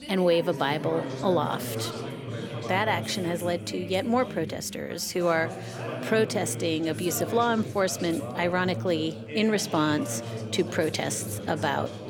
and wave a Bible aloft. That action has led to yet more protesters who are protesting abusive law enforcement, ironically, in response to protests about